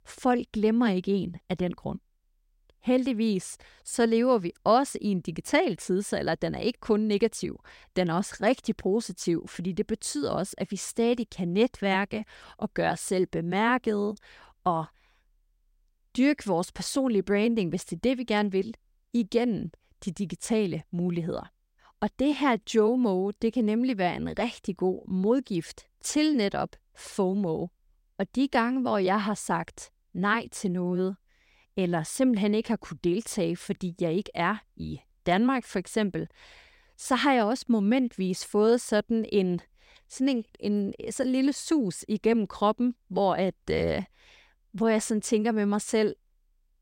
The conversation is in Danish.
Folk glemmer ikke en af den grund heldigvis, så lever vi også i en digital tidsalder. Den er ikke kun negativ. Den er også rigtig positiv, fordi det betyder også, at vi stadig kan netværke og gøre os selv bemærket og dyrke vores personlige branding, hvis det er det, vi gerne vil, igennem de digitale muligheder. Og det her JOMO, det kan nemlig være en rigtig god modgift til netop FOMO. Og de gange, hvor jeg har sagt nej til noget, eller simpelthen ikke har kunne deltage, fordi jeg ikke er i Danmark for eksempel, så har jeg også momentvis fået sådan en sådan en, en sådan en lille sus igennem kroppen, hvor at øh, hvor jeg sådan tænker med mig selv,